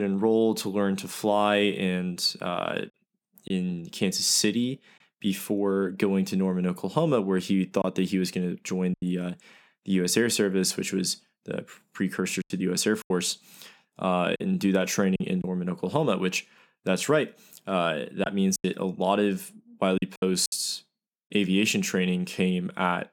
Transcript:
enroll to learn to fly and uh, in Kansas City. Before going to Norman, Oklahoma, where he thought that he was going to join the uh, the U.S. Air Service, which was the precursor to the U.S. Air Force, uh, and do that training in Norman, Oklahoma. Which, that's right. Uh, that means that a lot of Wiley Post's aviation training came at